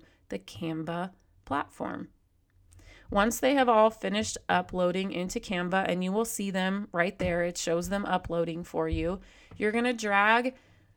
the Canva. Platform. Once they have all finished uploading into Canva, and you will see them right there, it shows them uploading for you. You're going to drag